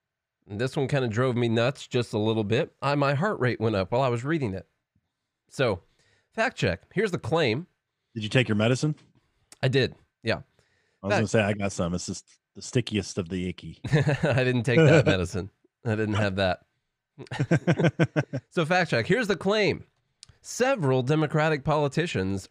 And this one kind of drove me nuts just a little bit. I, my heart rate went up while I was reading it. So fact check. Here's the claim. Did you take your medicine? I did. Yeah. I was going to say, I got some. It's just the stickiest of the icky. I didn't take that medicine. I didn't have that. so, fact check here's the claim Several Democratic politicians